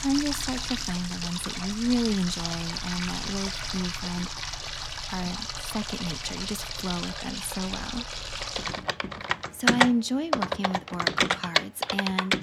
and you'll start to find the ones that you really enjoy and that really you find are second nature. You just flow with them so well so i enjoy working with oracle cards and